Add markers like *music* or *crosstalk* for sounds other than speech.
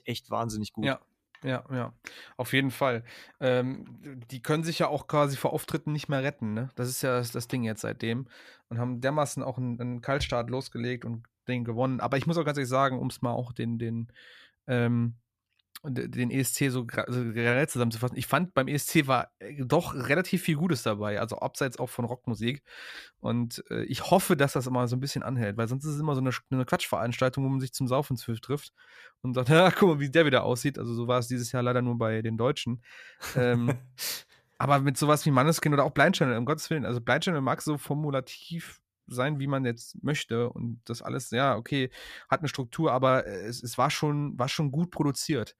echt wahnsinnig gut. Ja, ja, ja. Auf jeden Fall. Ähm, die können sich ja auch quasi vor Auftritten nicht mehr retten. Ne? Das ist ja das Ding jetzt seitdem. Und haben dermaßen auch einen, einen Kaltstart losgelegt und den gewonnen. Aber ich muss auch ganz ehrlich sagen, um es mal auch den. den ähm und den ESC so generell also, so zusammenzufassen. Ich fand, beim ESC war äh, doch relativ viel Gutes dabei, also abseits auch von Rockmusik. Und äh, ich hoffe, dass das immer so ein bisschen anhält, weil sonst ist es immer so eine, eine Quatschveranstaltung, wo man sich zum Saufen trifft und sagt, na, guck mal, wie der wieder aussieht. Also so war es dieses Jahr leider nur bei den Deutschen. Ähm, *laughs* aber mit sowas wie manneskind oder auch Blind Channel, um Gottes Willen. Also Blind Channel mag so formulativ sein wie man jetzt möchte und das alles ja okay hat eine Struktur aber es, es war schon war schon gut produziert